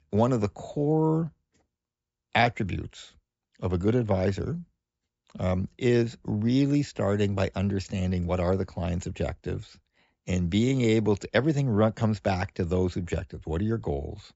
one of the core attributes of a good advisor um, is really starting by understanding what are the client's objectives and being able to everything run, comes back to those objectives what are your goals